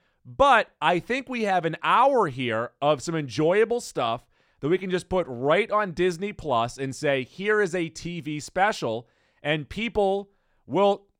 but I think we have an hour here of some enjoyable stuff that we can just put right on Disney Plus and say, here is a TV special. And people will, I